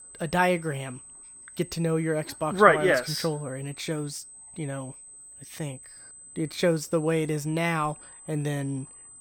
a diagram get to know your xbox right, wireless yes. controller and it shows you know i think it shows the way it is now and then